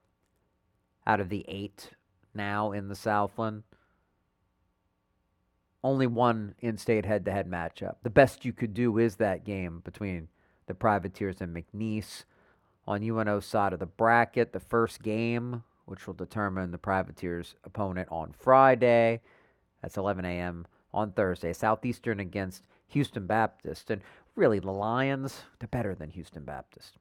out of the 8 now in the Southland, only one in-state head-to-head matchup. The best you could do is that game between the Privateers and McNeese on UNO side of the bracket. The first game, which will determine the Privateers' opponent on Friday, that's 11 a.m. on Thursday. Southeastern against Houston Baptist, and really the Lions—they're better than Houston Baptist.